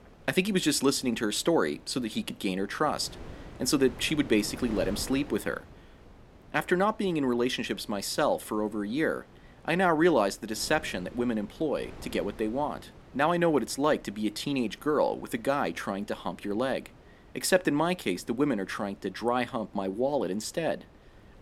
I think he was just listening to her story so that he could gain her trust. And so that she would basically let him sleep with her. After not being in relationships myself for over a year, I now realize the deception that women employ to get what they want. Now I know what it's like to be a teenage girl with a guy trying to hump your leg. Except in my case, the women are trying to dry hump my wallet instead.